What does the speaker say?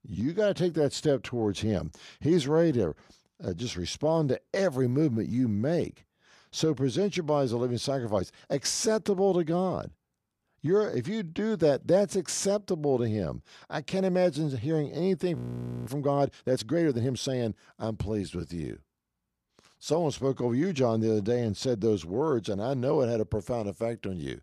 You gotta take that step towards him. He's ready to just respond to every movement you make. So present your body as a living sacrifice, acceptable to God. You're if you do that, that's acceptable to him. I can't imagine hearing anything from God that's greater than him saying, I'm pleased with you. Someone spoke over you, John, the other day and said those words, and I know it had a profound effect on you,